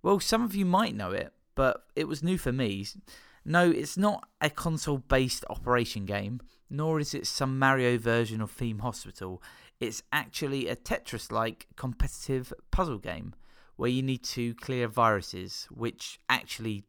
Well, some of you might know it, but it was new for me. No, it's not a console based operation game, nor is it some Mario version of Theme Hospital. It's actually a Tetris like competitive puzzle game where you need to clear viruses, which actually